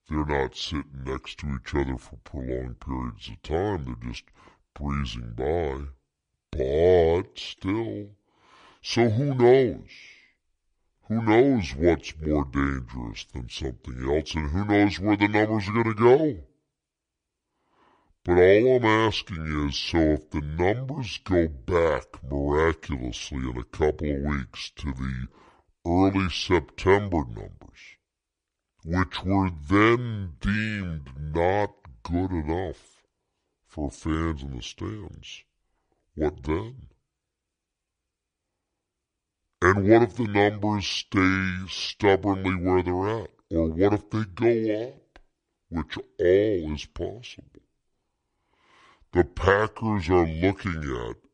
they're not sitting next to each other for prolonged periods of time they're just breezing by but still. So who knows? Who knows what's more dangerous than something else? And who knows where the numbers are going to go? But all I'm asking is so if the numbers go back miraculously in a couple of weeks to the early September numbers, which were then deemed not good enough for fans in the stands, what then? And what if the numbers stay stubbornly where they're at? Or what if they go up, which all is possible? The Packers are looking at.